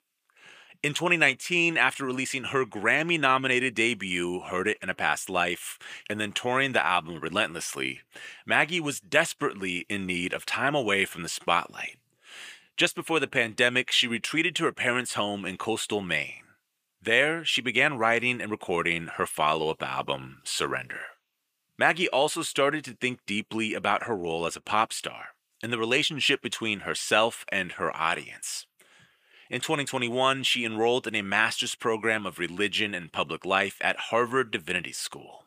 In 2019, after releasing her Grammy nominated debut, Heard It in a Past Life, and then touring the album relentlessly, Maggie was desperately in need of time away from the spotlight. Just before the pandemic, she retreated to her parents' home in coastal Maine. There, she began writing and recording her follow up album, Surrender. Maggie also started to think deeply about her role as a pop star and the relationship between herself and her audience in 2021 she enrolled in a master's program of religion and public life at harvard divinity school